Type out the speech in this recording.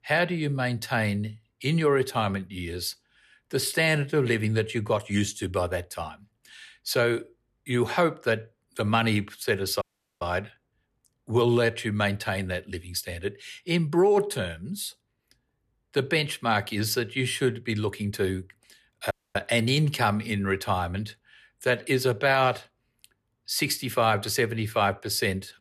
how do you maintain in your retirement years the standard of living that you got used to by that time. So you hope that the money set aside will let you maintain that living standard. In broad terms, the benchmark is that you should be looking to uh, an income in retirement that is about 65 to